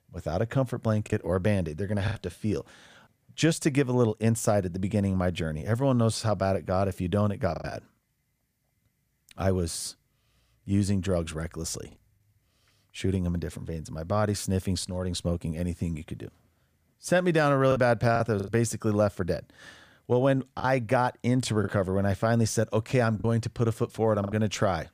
Without a comfort blanket or a band they're gonna to have to feel. Just to give a little insight at the beginning of my journey, everyone knows how bad it got. If you don't, it got bad. I was using drugs recklessly, shooting them in different veins of my body, sniffing, snorting, smoking, anything you could do. Sent me down a really bad path. I was basically left for dead. Well, when I got into recovery, when I finally said, okay, I'm going to put a foot forward, I'm gonna try,